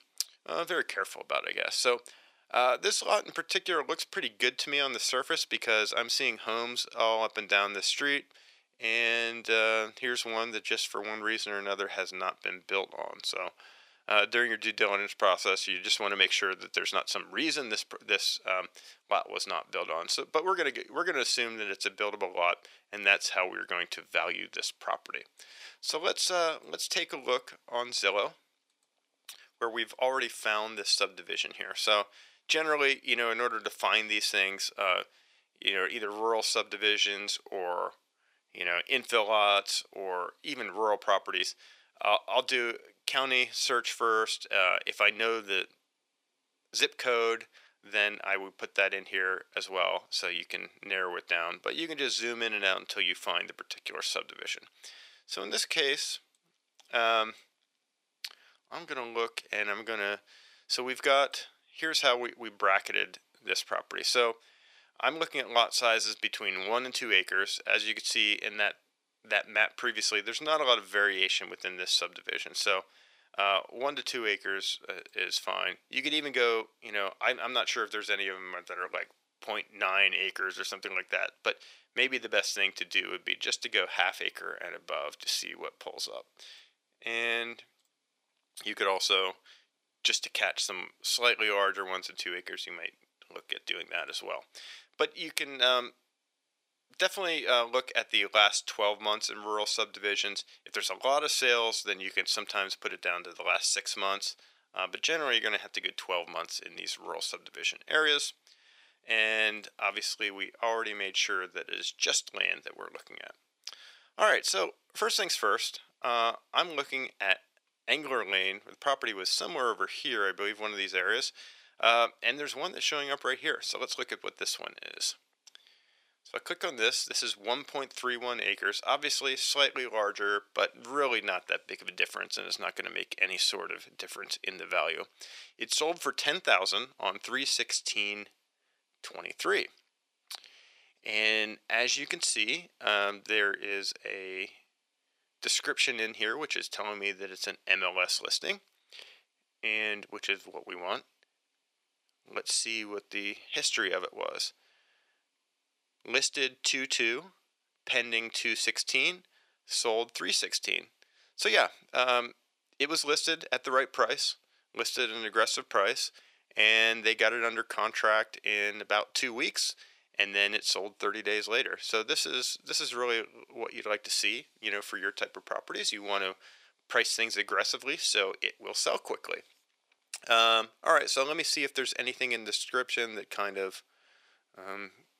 uh, very careful about, I guess. So uh, this lot in particular looks pretty good to me on the surface because I'm seeing homes all up and down the street, and uh, here's one that just for one reason or another has not been built on. So uh, during your due diligence process, you just want to make sure that there's not some reason this this um, Lot was not built on, so but we're gonna we're gonna assume that it's a buildable lot, and that's how we're going to value this property. So let's uh, let's take a look on Zillow, where we've already found this subdivision here. So generally, you know, in order to find these things, uh, you know, either rural subdivisions or you know infill lots or even rural properties, uh, I'll do county search first Uh, if I know the zip code then i would put that in here as well so you can narrow it down but you can just zoom in and out until you find the particular subdivision so in this case um, i'm going to look and i'm going to so we've got here's how we, we bracketed this property so i'm looking at lot sizes between one and two acres as you can see in that that map previously there's not a lot of variation within this subdivision so uh, one to two acres uh, is fine you could even go you know I'm, I'm not sure if there's any of them that are like 0.9 acres or something like that but maybe the best thing to do would be just to go half acre and above to see what pulls up and you could also just to catch some slightly larger ones at two acres you might look at doing that as well but you can um, Definitely uh, look at the last 12 months in rural subdivisions. If there's a lot of sales, then you can sometimes put it down to the last six months. Uh, but generally, you're going to have to go 12 months in these rural subdivision areas. And obviously, we already made sure that it is just land that we're looking at. All right, so first things first, uh, I'm looking at Angler Lane. The property was somewhere over here, I believe, one of these areas. Uh, and there's one that's showing up right here. So let's look at what this one is. I'll click on this. This is 1.31 acres, obviously slightly larger, but really not that big of a difference. And it's not going to make any sort of difference in the value. It sold for 10,000 on 316.23. And as you can see, um, there is a description in here which is telling me that it's an MLS listing, and which is what we want. Let's see what the history of it was. Listed 2-2, pending 216, sold 316. So yeah, um, it was listed at the right price, listed at an aggressive price, and they got it under contract in about two weeks, and then it sold 30 days later. So this is this is really what you'd like to see, you know, for your type of properties. You want to price things aggressively so it will sell quickly. Um, all right, so let me see if there's anything in the description that kind of. Um,